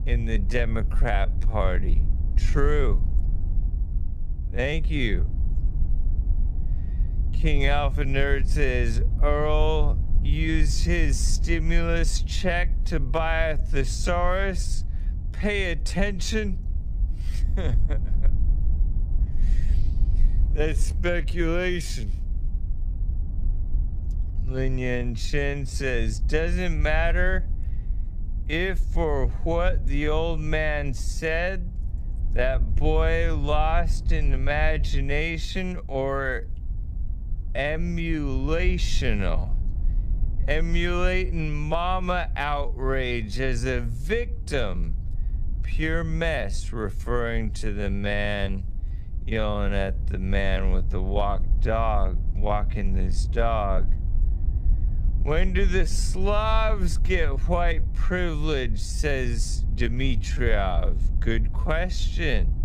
in the Democrat Party. True. Thank you. King Alpha Nerd says, Earl use his stimulus check to buy a thesaurus. Pay attention. That's speculation. Lin Yan says, Doesn't matter if or what the old man said, that boy lost in imagination or emulational, emulating mama outrage as a victim. Pure mess, referring to the man yelling at the man with the walk dog, walking his dog. When do the Slavs get white privilege? Says Dmitriev. Good question.